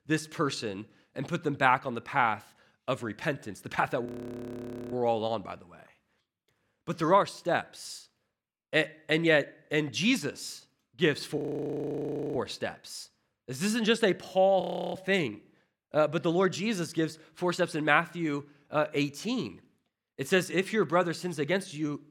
this person and put them back on the path of repentance, the path that we're all on, by the way. But there are steps. And yet, and Jesus gives four steps. This isn't just a Paul thing, uh, but the Lord Jesus gives four steps in Matthew uh, 18. It says, If your brother sins against you,